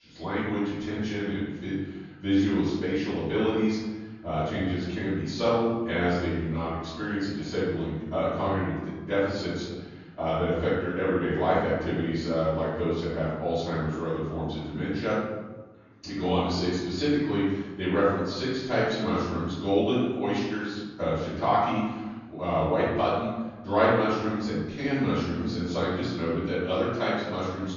as language, attention, and vi- visual spatial abilities. Uh, changes can be subtle as they do not experience a disabling uh, cognitive de- deficits. Uh, that affect your everyday life activities, uh, like those that have Alzheimer's or other forms of dementia. They go on to say specifically, they referenced six types of mushrooms: golden oyster, uh, shiitake, uh, white button, dried mushrooms, and canned mushrooms. And scientists noted that other types of mushrooms